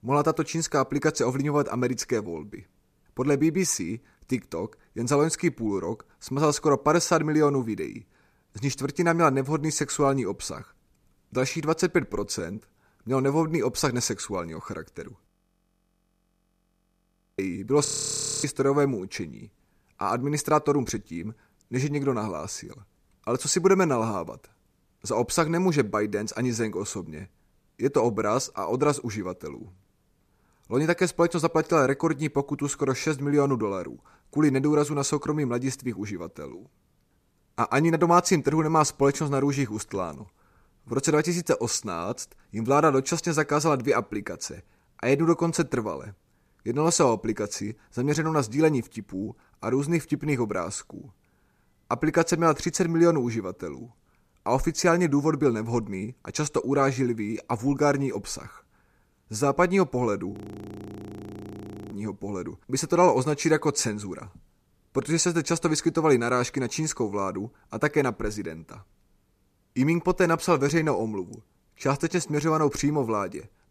mohla tato čínská aplikace ovlivňovat americké volby. Podle BBC TikTok jen za loňský půl rok smazal skoro 50 milionů videí, z nich čtvrtina měla nevhodný sexuální obsah. Další 25% měl nevhodný obsah nesexuálního charakteru. videí bylo díky strojovému učení a administrátorům předtím, než je někdo nahlásil. Ale co si budeme nalhávat? Za obsah nemůže Bidens ani Zeng osobně. Je to obraz a odraz uživatelů. Loni také společnost zaplatila rekordní pokutu skoro 6 milionů dolarů, kvůli nedůrazu na soukromí mladistvých uživatelů. A ani na domácím trhu nemá společnost na růžích ustlánu. V roce 2018 jim vláda dočasně zakázala dvě aplikace a jednu dokonce trvale. Jednalo se o aplikaci zaměřenou na sdílení vtipů a různých vtipných obrázků. Aplikace měla 30 milionů uživatelů a oficiálně důvod byl nevhodný a často urážlivý a vulgární obsah. Z západního pohledu, západního pohledu, by se to dalo označit jako cenzura, protože se zde často vyskytovaly narážky na čínskou vládu a také na prezidenta. Iming poté napsal veřejnou omluvu, částečně směřovanou přímo vládě,